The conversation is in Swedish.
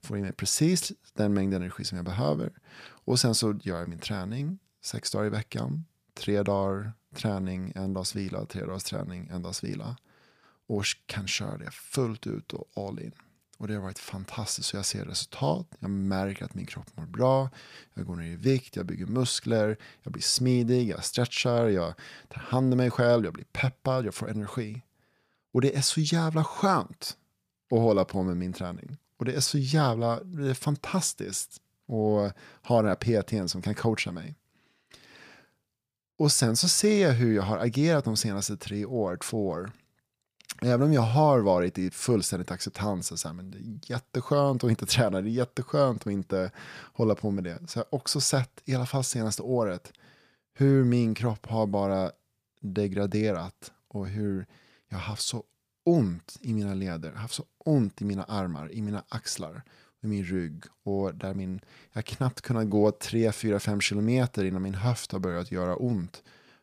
får in mig precis den mängd energi som jag behöver. Och sen så gör jag min träning sex dagar i veckan, tre dagar träning, en dags vila, tre dagar träning, en dags vila. Och kan köra det fullt ut och all in. Och det har varit fantastiskt så jag ser resultat, jag märker att min kropp mår bra, jag går ner i vikt, jag bygger muskler, jag blir smidig, jag stretchar, jag tar hand om mig själv, jag blir peppad, jag får energi. Och det är så jävla skönt att hålla på med min träning. Och det är så jävla det är fantastiskt att ha den här PTn som kan coacha mig. Och sen så ser jag hur jag har agerat de senaste tre år, två år. Även om jag har varit i fullständigt acceptans så det är jätteskönt att inte träna, det är jätteskönt att inte hålla på med det. Så jag har jag också sett, i alla fall senaste året, hur min kropp har bara degraderat och hur jag har haft så ont i mina leder, haft så ont i mina armar, i mina axlar min rygg och där min jag knappt kunnat gå 3, 4, 5 kilometer innan min höft har börjat göra ont